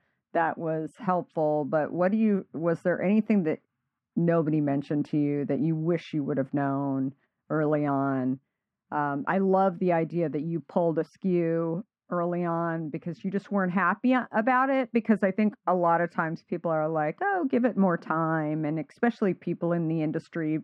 that was helpful, but what do you, was there anything that nobody mentioned to you that you wish you would have known early on? Um, I love the idea that you pulled a skew. Early on, because you just weren't happy about it. Because I think a lot of times people are like, oh, give it more time. And especially people in the industry